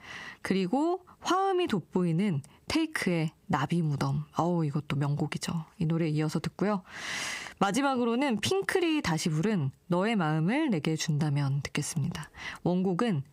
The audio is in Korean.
그리고 화음이 돋보이는 테이크의 나비 무덤. 어우, 이것도 명곡이죠. 이 노래 이어서 듣고요. 마지막으로는 핑크리 다시 부른 '너의 마음을 내게 준다면' 듣겠습니다. 원곡은